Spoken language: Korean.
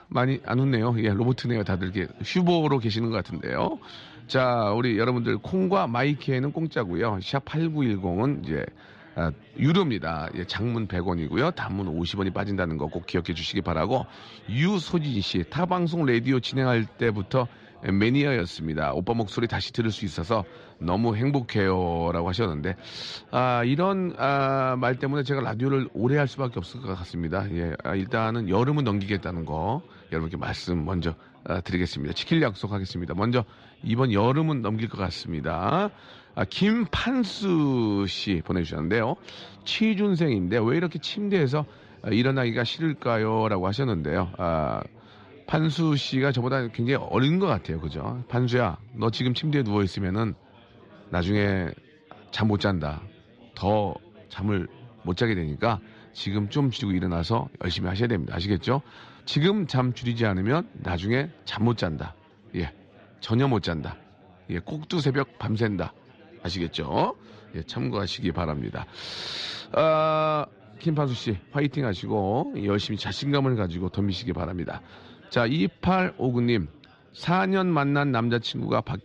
많이 안 웃네요. 예, 로보트네요. 다들 게 휴보로 계시는 것 같은데요. 자, 우리 여러분들, 콩과 마이키에는 공짜고요 샵8910은 이제, 아, 유료입니다 예, 장문 100원이고요. 단문 50원이 빠진다는 거꼭 기억해 주시기 바라고. 유소진 씨, 타방송 라디오 진행할 때부터 매니아였습니다. 오빠 목소리 다시 들을 수 있어서 너무 행복해요. 라고 하셨는데, 아, 이런, 아, 말 때문에 제가 라디오를 오래 할 수밖에 없을 것 같습니다. 예, 아, 일단은 여름은 넘기겠다는 거. 여러분께 말씀 먼저. 아, 드리겠습니다. 지킬 약속하겠습니다. 먼저, 이번 여름은 넘길 것 같습니다. 아, 김판수 씨 보내주셨는데요. 치준생인데, 왜 이렇게 침대에서 일어나기가 싫을까요? 라고 하셨는데요. 아, 판수 씨가 저보다 굉장히 어린 것 같아요. 그죠? 판수야, 너 지금 침대에 누워있으면은 나중에 잠못 잔다. 더 잠을 못 자게 되니까. 지금 좀줄이고 일어나서 열심히 하셔야 됩니다. 아시겠죠? 지금 잠 줄이지 않으면 나중에 잠못 잔다. 예. 전혀 못 잔다. 예. 꼭두 새벽 밤샌다 아시겠죠? 예. 참고하시기 바랍니다. 아, 김파수씨, 화이팅 하시고, 열심히 자신감을 가지고 덤비시기 바랍니다. 자, 2859님. 4년 만난 남자친구가